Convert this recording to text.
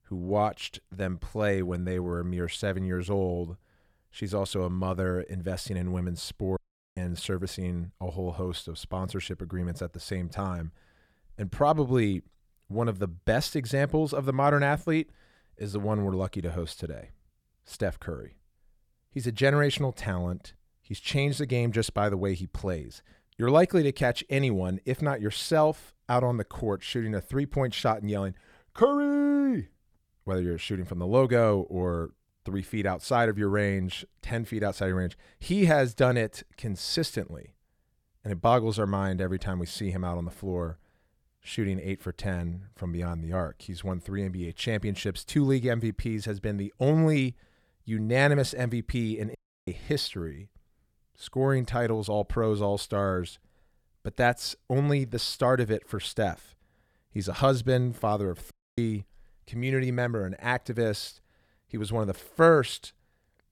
who watched them play when they were a mere seven years old. She's also a mother investing in women's sports and servicing a whole host of sponsorship agreements at the same time. And probably one of the best examples of the modern athlete is the one we're lucky to host today, Steph Curry. He's a generational talent. He's changed the game just by the way he plays. You're likely to catch anyone, if not yourself, out on the court shooting a three point shot and yelling, Curry! Whether you're shooting from the logo or three feet outside of your range 10 feet outside of your range he has done it consistently and it boggles our mind every time we see him out on the floor shooting 8 for 10 from beyond the arc he's won three nba championships two league mvps has been the only unanimous mvp in history scoring titles all pros all stars but that's only the start of it for steph he's a husband father of three community member and activist he was one of the first